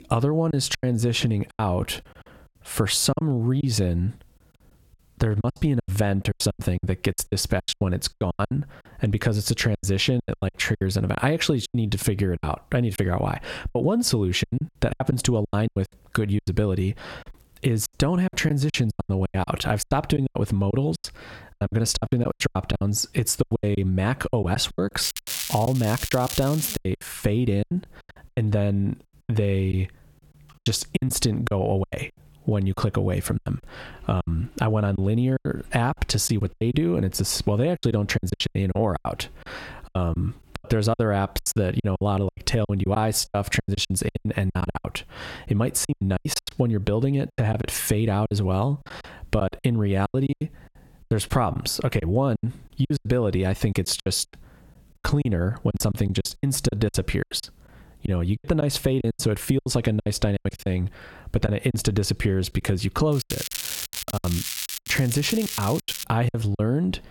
other one is transitioning out for some reason. There must be an event or something that gets dispatched when it's gone, and because it's a transition, it like triggers an event. I actually need to figure it out. I need to figure out why. But one solution that happens to align with good usability is don't have transitions on the way out. I've stopped doing that with modals, and I'm gonna stop doing that with dropdowns. It's the way Mac OS works. All Mac dropdowns they fade in, and then they just instant go away when you click away from them. Um, I went on Linear app to see what they do. And it's this, well, they actually don't transition in or out. Um, but there's other apps that, you know, a lot of like Tailwind UI stuff transitions in and not out. It might seem nice when you're building it to have it fade out as well. But in reality, there's problems. Okay. One, usability. I think it's just cleaner when something just insta disappears. You know, you get the nice fade in so it feels like a nice dynamic thing, but then it insta disappears because you closed it um transitioning out i have learned